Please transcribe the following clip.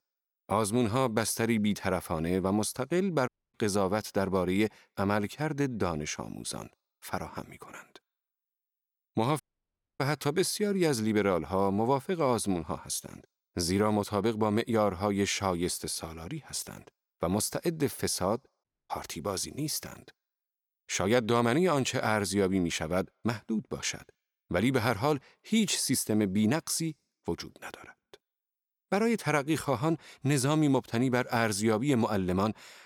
آزمون ها بستری بیطرفانه و مستقل برای قضاوت درباره عملکرد دانش آموزان فراهم می کنند. محافظ و حتی بسیاری از لیبرال ها موافق آزمون ها هستند، زیرا مطابق با معیارهای شایست سالاری هستند و مستعد فساد پارتی بازی نیستند. شاید دامنی آنچه ارزیابی می شود محدود باشد، ولی به هر حال هیچ سیستم بینقصی وجود ندارد. برای ترقی خواهان نظامی مبتنی بر ارزیابی معلمان